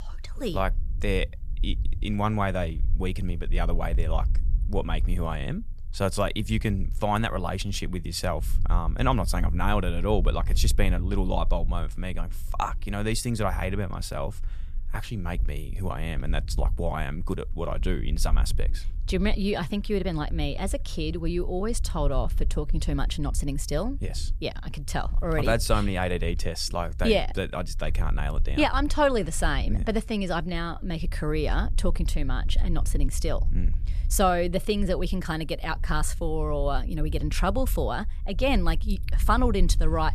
Like they're, in one way, they weaken me, but the other way, they're like what make me who I am. So it's like if you can find that relationship with yourself, um, and I'm not saying I've nailed it at all, but like it's just been a little light bulb moment for me going, fuck, you know, these things that I hate about myself. Actually make me who I am. And that's like why I'm good at what I do in some aspects. Do you I think you would have been like me as a kid. Were you always told off for talking too much and not sitting still? Yes. Yeah, I could tell. Already. I've had so many ADD tests. Like, they, yeah, they, I just they can't nail it down. Yeah, I'm totally the same. Yeah. But the thing is, I've now make a career talking too much and not sitting still. Mm. So the things that we can kind of get outcast for, or you know, we get in trouble for, again, like funneled into the